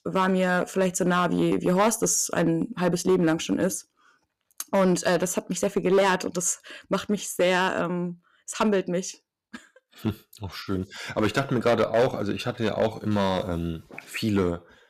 war mir vielleicht so nah wie wie Horst, das ein halbes Leben lang schon ist. Und äh, das hat mich sehr viel gelehrt und das macht mich sehr, es ähm, humpelt mich. Hm, auch schön. Aber ich dachte mir gerade auch, also ich hatte ja auch immer ähm, viele